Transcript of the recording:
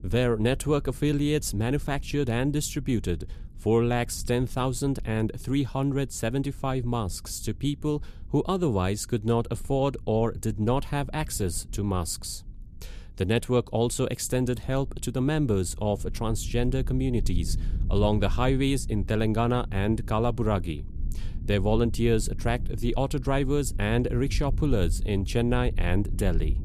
Their network affiliates manufactured and distributed 4 4,10,375 masks to people who otherwise could not afford or did not have access to masks. The network also extended help to the members of transgender communities along the highways in Telangana and Kalaburagi. Their volunteers attract the auto drivers and rickshaw pullers in Chennai and Delhi.